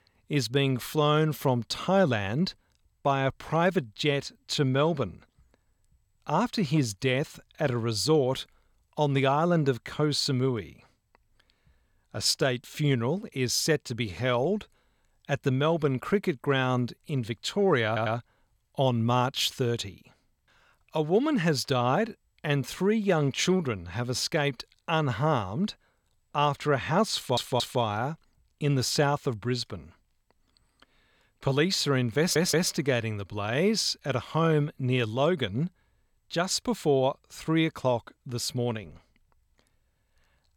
is being flown from Thailand by a private jet to Melbourne. After his death at a resort, on the island of Kosamui. A state funeral is set to be held at the Melbourne Cricket Ground in Victoria on March 30. A woman has died and three young children have escaped unharmed after a house fire in the south of Brisbane. Police are investigating the blaze at a home near Logan just before three o'clock this morning.